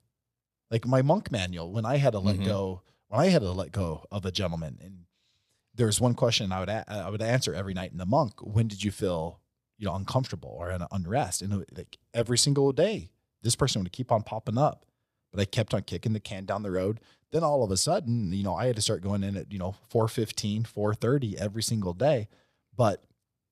Like my monk manual, when I had to let mm-hmm. go, when I had to let go of a gentleman, and there was one question I would, a- I would answer every night in the monk. When did you feel you know uncomfortable or in an unrest? And like every single day, this person would keep on popping up. But I kept on kicking the can down the road. Then all of a sudden, you know, I had to start going in at, you know, 415, 430 every single day. But